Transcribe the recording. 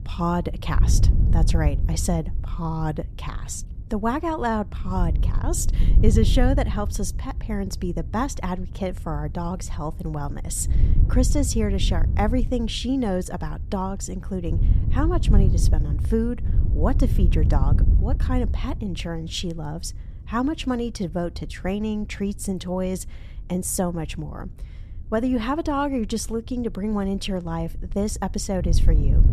Podcast. That's right, I said podcast. The Wag Out Loud Podcast is a show that helps us pet parents be the best advocate for our dog's health and wellness. Krista is here to share everything she knows about dogs, including how much money to spend on food, what to feed your dog, what kind of pet insurance she loves. How much money to devote to training, treats, and toys, and so much more. Whether you have a dog or you're just looking to bring one into your life, this episode is for you.